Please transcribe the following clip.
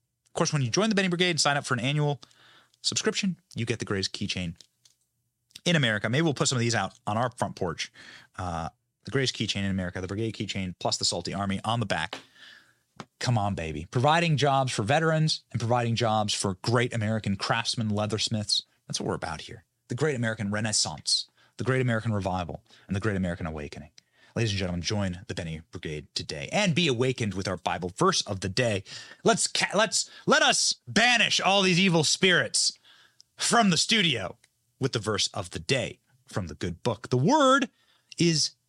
Of course, when you join the Benny Brigade and sign up for an annual subscription, you get the Gray's keychain. In America, maybe we'll put some of these out on our front porch. Uh, the greatest keychain in America, the Brigade keychain, plus the Salty Army on the back. Come on, baby! Providing jobs for veterans and providing jobs for great American craftsmen, leathersmiths. That's what we're about here. The Great American Renaissance, the Great American Revival, and the Great American Awakening. Ladies and gentlemen, join the Benny Brigade today and be awakened with our Bible verse of the day. Let's ca- let let us banish all these evil spirits from the studio with the verse of the day from the Good Book. The word is.